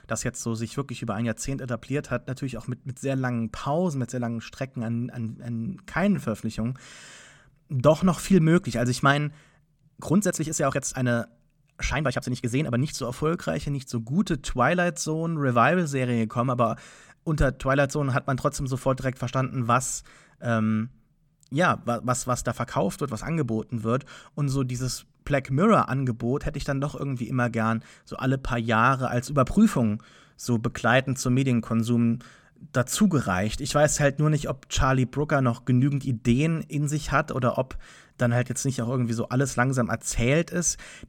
das jetzt so sich wirklich über ein Jahrzehnt etabliert hat, natürlich auch mit, mit sehr langen Pausen, mit sehr langen Strecken an, an, an keinen Veröffentlichungen, doch noch viel möglich. Also ich meine, grundsätzlich ist ja auch jetzt eine scheinbar, ich habe sie ja nicht gesehen, aber nicht so erfolgreiche, nicht so gute Twilight Zone Revival-Serie gekommen. Aber unter Twilight Zone hat man trotzdem sofort direkt verstanden, was... Ähm, ja, was, was da verkauft wird, was angeboten wird. Und so dieses Black Mirror-Angebot hätte ich dann doch irgendwie immer gern so alle paar Jahre als Überprüfung so begleitend zum Medienkonsum dazu gereicht. Ich weiß halt nur nicht, ob Charlie Brooker noch genügend Ideen in sich hat oder ob dann halt jetzt nicht auch irgendwie so alles langsam erzählt ist.